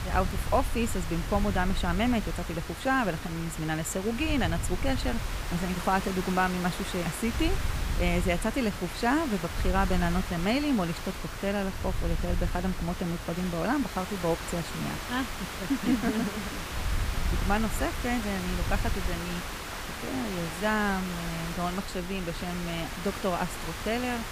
ב-out of office, אז במקום הודעה משעממת, יצאתי לחופשה, ולכן אני זמינה לסירוגין, עצרו קשר. אז אני יכולה לתת דוגמה ממשהו שעשיתי, זה יצאתי לחופשה, ובבחירה בין לענות למיילים או לשתות קוקטייל על החוף או לטייל באחד המקומות המיוחדים בעולם, בחרתי באופציה השנייה. אה, יפה. דוגמה נוספת, זה אני לוקחת את זה מחוקר, יזם, גאון מחשבים בשם דוקטור אסטרו טלר.